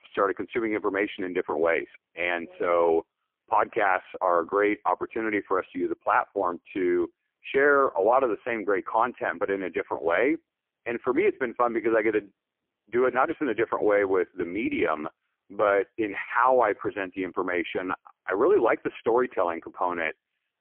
started consuming information in different ways. And mm-hmm. so podcasts are a great opportunity for us to use a platform to share a lot of the same great content, but in a different way. And for me, it's been fun because I get to. Do it not just in a different way with the medium, but in how I present the information. I really like the storytelling component